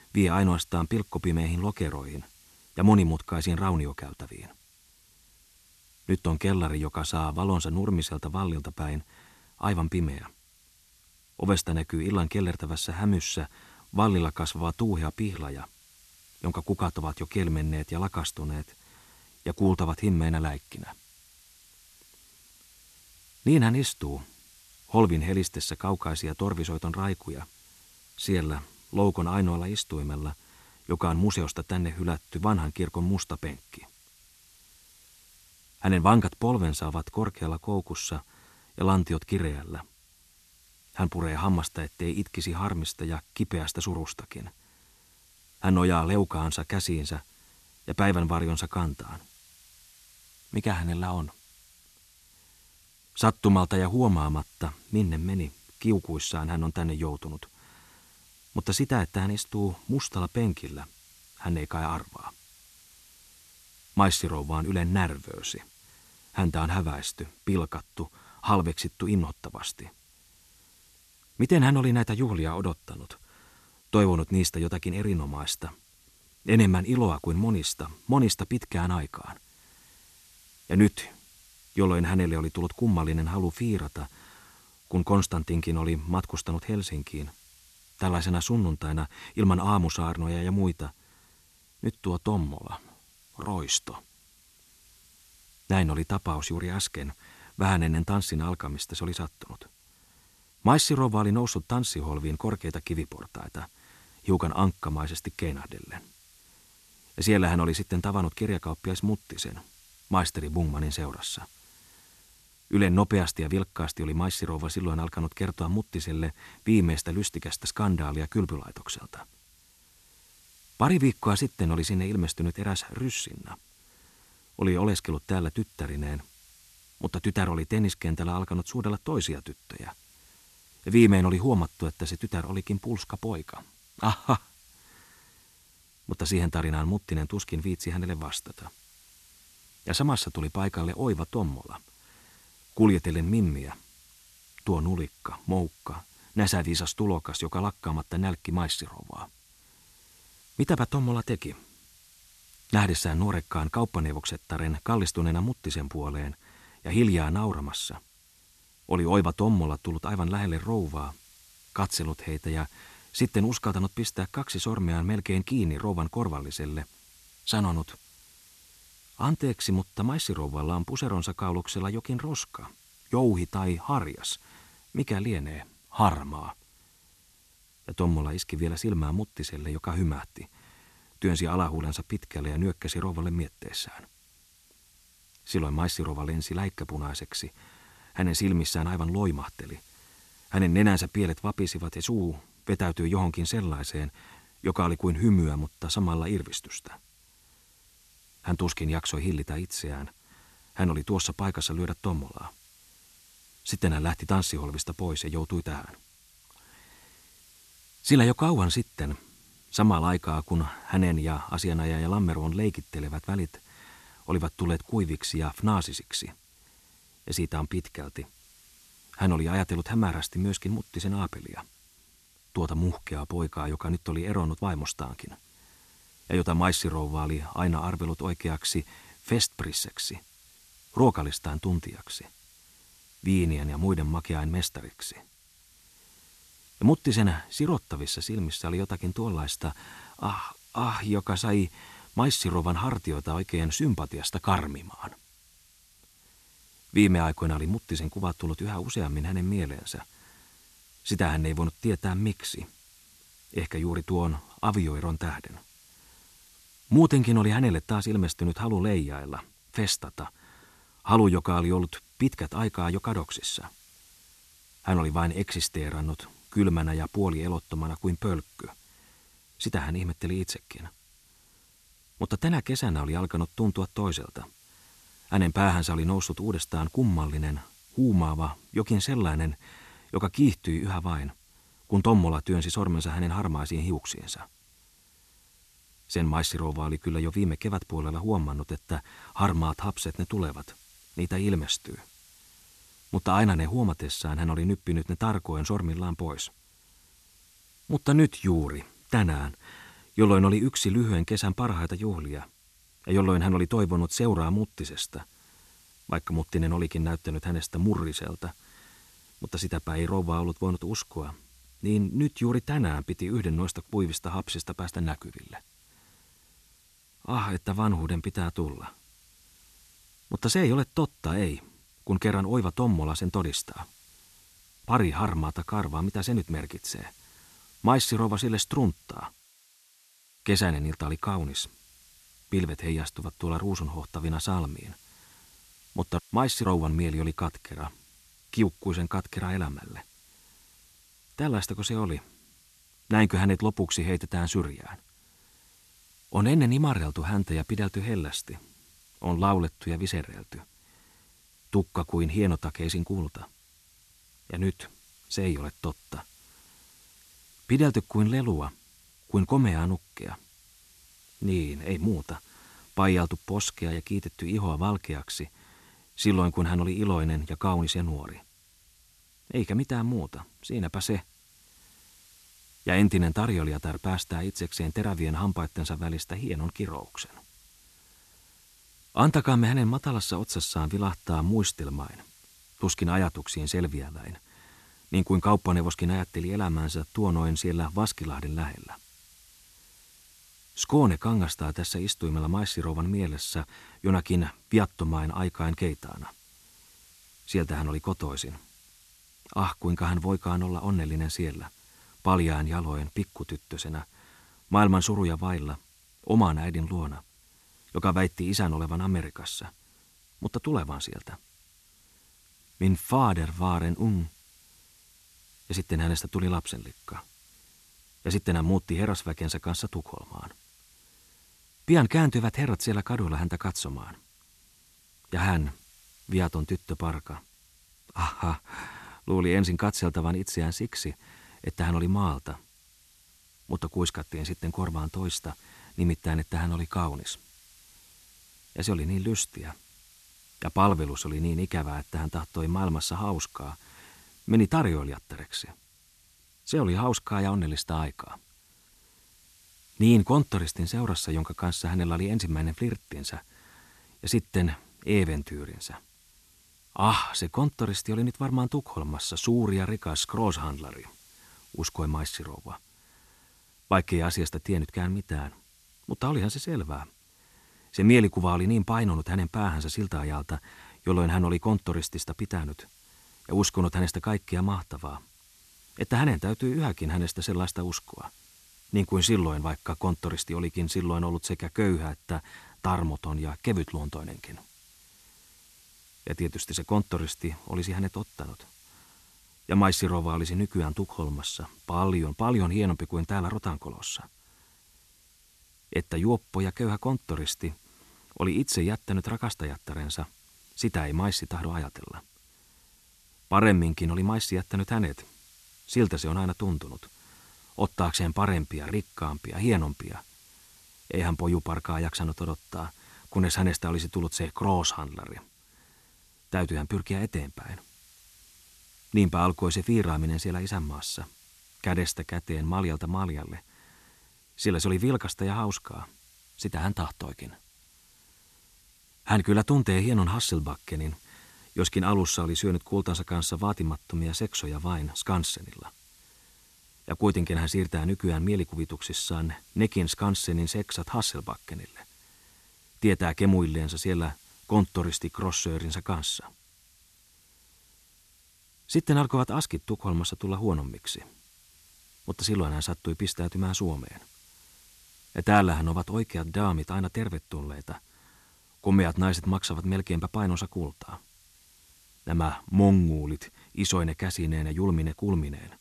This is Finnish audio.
vie ainoastaan pilkkopimeihin lokeroihin ja monimutkaisiin rauniokäytäviin. Nyt on kellari, joka saa valonsa nurmiselta vallilta päin aivan pimeä. Ovesta näkyy illan kellertävässä hämyssä vallilla kasvaa tuuhea pihlaja, jonka kukat ovat jo kelmenneet ja lakastuneet ja kuultavat himmeinä läikkinä. Niin hän istuu, holvin helistessä kaukaisia torvisoiton raikuja, siellä loukon ainoalla istuimella, joka on museosta tänne hylätty vanhan kirkon musta penkki. Hänen vankat polvensa ovat korkealla koukussa ja lantiot kireällä. Hän puree hammasta, ettei itkisi harmista ja kipeästä surustakin. Hän nojaa leukaansa käsiinsä ja päivän varjonsa kantaan. Mikä hänellä on? Sattumalta ja huomaamatta, minne meni, kiukuissaan hän on tänne joutunut. Mutta sitä, että hän istuu mustalla penkillä, hän ei kai arvaa. Maissirouva on ylen nervöösi. Häntä on häväisty, pilkattu, halveksittu innoittavasti. Miten hän oli näitä juhlia odottanut? Toivonut niistä jotakin erinomaista. Enemmän iloa kuin monista, monista pitkään aikaan. Ja nyt, jolloin hänelle oli tullut kummallinen halu fiirata, kun Konstantinkin oli matkustanut Helsinkiin, tällaisena sunnuntaina ilman aamusaarnoja ja muita, nyt tuo Tommola, roisto. Näin oli tapaus juuri äsken, vähän ennen tanssin alkamista se oli sattunut. Maissirova oli noussut tanssiholviin korkeita kiviportaita, hiukan ankkamaisesti keinahdellen. Ja siellä hän oli sitten tavannut kirjakauppiais Muttisen, maisteri Bungmanin seurassa. Ylen nopeasti ja vilkkaasti oli maissirova silloin alkanut kertoa Muttiselle viimeistä lystikästä skandaalia kylpylaitokselta. Pari viikkoa sitten oli sinne ilmestynyt eräs ryssinna. Oli oleskellut täällä tyttärineen, mutta tytär oli tenniskentällä alkanut suudella toisia tyttöjä. Ja viimein oli huomattu, että se tytär olikin pulska poika. Aha! Mutta siihen tarinaan Muttinen tuskin viitsi hänelle vastata. Ja samassa tuli paikalle oiva Tommola. Kuljetellen mimmiä. Tuo nulikka, moukka, näsäviisas tulokas, joka lakkaamatta nälki maissirovaa. Mitäpä Tommola teki? Nähdessään nuorekkaan kauppaneuvoksettaren kallistuneena Muttisen puoleen ja hiljaa nauramassa, oli oiva Tommola tullut aivan lähelle rouvaa, katsellut heitä ja sitten uskaltanut pistää kaksi sormeaan melkein kiinni rouvan korvalliselle, sanonut, anteeksi, mutta maissirouvalla on puseronsa kauluksella jokin roska, jouhi tai harjas, mikä lienee harmaa. Ja Tommola iski vielä silmää muttiselle, joka hymähti, työnsi alahuulensa pitkälle ja nyökkäsi rouvalle mietteessään. Silloin maissirouva lensi läikkäpunaiseksi, hänen silmissään aivan loimahteli. Hänen nenänsä pielet vapisivat ja suu vetäytyi johonkin sellaiseen, joka oli kuin hymyä, mutta samalla irvistystä. Hän tuskin jaksoi hillitä itseään. Hän oli tuossa paikassa lyödä tommolaa. Sitten hän lähti tanssiholvista pois ja joutui tähän. Sillä jo kauan sitten, samalla aikaa kun hänen ja asianajan ja Lammeron leikittelevät välit olivat tulleet kuiviksi ja fnaasisiksi, ja siitä on pitkälti. Hän oli ajatellut hämärästi myöskin muttisen aapelia. Tuota muhkeaa poikaa, joka nyt oli eronnut vaimostaankin. Ja jota maissirouva oli aina arvelut oikeaksi festprisseksi, ruokalistaan tuntijaksi, viinien ja muiden makeain mestariksi. Ja muttisen sirottavissa silmissä oli jotakin tuollaista ah, ah, joka sai maissirovan hartioita oikein sympatiasta karmimaan. Viime aikoina oli muttisen kuva tullut yhä useammin hänen mieleensä. Sitä hän ei voinut tietää miksi. Ehkä juuri tuon avioiron tähden. Muutenkin oli hänelle taas ilmestynyt halu leijailla, festata. Halu, joka oli ollut pitkät aikaa jo kadoksissa. Hän oli vain eksisteerannut, kylmänä ja puoli elottomana kuin pölkky. Sitä hän ihmetteli itsekin. Mutta tänä kesänä oli alkanut tuntua toiselta. Hänen päähänsä oli noussut uudestaan kummallinen, huumaava, jokin sellainen, joka kiihtyi yhä vain, kun Tommola työnsi sormensa hänen harmaisiin hiuksiinsa. Sen maissirouva oli kyllä jo viime kevätpuolella huomannut, että harmaat hapset ne tulevat, niitä ilmestyy. Mutta aina ne huomatessaan hän oli nyppinyt ne tarkoin sormillaan pois. Mutta nyt juuri, tänään, jolloin oli yksi lyhyen kesän parhaita juhlia, ja jolloin hän oli toivonut seuraa muttisesta, vaikka muttinen olikin näyttänyt hänestä murriselta, mutta sitäpä ei rouvaa ollut voinut uskoa, niin nyt juuri tänään piti yhden noista puivista hapsista päästä näkyville. Ah, että vanhuuden pitää tulla. Mutta se ei ole totta, ei, kun kerran oiva Tommola sen todistaa. Pari harmaata karvaa, mitä se nyt merkitsee. rouva sille strunttaa. Kesäinen ilta oli kaunis, pilvet heijastuvat tuolla ruusun hohtavina salmiin. Mutta maissirouvan mieli oli katkera, kiukkuisen katkera elämälle. Tällaistako se oli? Näinkö hänet lopuksi heitetään syrjään? On ennen imarreltu häntä ja pidelty hellästi. On laulettu ja viserelty. Tukka kuin hienotakeisin kulta. Ja nyt se ei ole totta. Pidelty kuin lelua, kuin komea nukkea. Niin, ei muuta. Paijaltu poskea ja kiitetty ihoa valkeaksi, silloin kun hän oli iloinen ja kaunis ja nuori. Eikä mitään muuta, siinäpä se. Ja entinen tarjolijatar päästää itsekseen terävien hampaittensa välistä hienon kirouksen. Antakaamme hänen matalassa otsassaan vilahtaa muistilmain, tuskin ajatuksiin selviäväin, niin kuin kauppanevoskin ajatteli elämänsä tuonoin siellä Vaskilahden lähellä. Skoone kangastaa tässä istuimella maissirouvan mielessä jonakin viattomain aikaan keitaana. Sieltä hän oli kotoisin. Ah, kuinka hän voikaan olla onnellinen siellä, paljaan jaloin, pikkutyttösenä, maailman suruja vailla, oman äidin luona, joka väitti isän olevan Amerikassa, mutta tulevan sieltä. Min fader vaaren ung. Ja sitten hänestä tuli lapsenlikka. Ja sitten hän muutti herrasväkensä kanssa Tukholmaan. Pian kääntyivät herrat siellä kadulla häntä katsomaan. Ja hän, viaton tyttöparka. Ahaa, luuli ensin katseltavan itseään siksi, että hän oli maalta. Mutta kuiskattiin sitten korvaan toista, nimittäin, että hän oli kaunis. Ja se oli niin lystiä. Ja palvelus oli niin ikävää, että hän tahtoi maailmassa hauskaa. Meni tarjoilijattareksi. Se oli hauskaa ja onnellista aikaa. Niin konttoristin seurassa, jonka kanssa hänellä oli ensimmäinen flirttinsä ja sitten eventyyrinsä. Ah, se konttoristi oli nyt varmaan Tukholmassa, suuri ja rikas krooshandlari, uskoi maissirouva. Vaikkei asiasta tiennytkään mitään, mutta olihan se selvää. Se mielikuva oli niin painonut hänen päähänsä siltä ajalta, jolloin hän oli konttoristista pitänyt ja uskonut hänestä kaikkea mahtavaa, että hänen täytyy yhäkin hänestä sellaista uskoa niin kuin silloin, vaikka konttoristi olikin silloin ollut sekä köyhä että tarmoton ja kevytluontoinenkin. Ja tietysti se konttoristi olisi hänet ottanut. Ja maissirova olisi nykyään Tukholmassa paljon, paljon hienompi kuin täällä Rotankolossa. Että juoppo ja köyhä konttoristi oli itse jättänyt rakastajattarensa, sitä ei maissi tahdo ajatella. Paremminkin oli maissi jättänyt hänet, siltä se on aina tuntunut. Ottaakseen parempia, rikkaampia, hienompia. Eihän pojuparkaa jaksanut odottaa, kunnes hänestä olisi tullut se krooshandlari. Täytyyhän pyrkiä eteenpäin. Niinpä alkoi se fiiraaminen siellä isänmaassa. Kädestä käteen, maljalta maljalle. Sillä se oli vilkasta ja hauskaa. Sitä hän tahtoikin. Hän kyllä tuntee hienon Hasselbackenin, joskin alussa oli syönyt kultansa kanssa vaatimattomia seksoja vain Skansenilla ja kuitenkin hän siirtää nykyään mielikuvituksissaan nekin Skansenin seksat Hasselbakkenille. Tietää kemuilleensa siellä konttoristi krossöörinsä kanssa. Sitten alkoivat askit Tukholmassa tulla huonommiksi, mutta silloin hän sattui pistäytymään Suomeen. Ja täällähän ovat oikeat daamit aina tervetulleita, komeat naiset maksavat melkeinpä painonsa kultaa. Nämä monguulit isoine käsineen ja julmine kulmineen.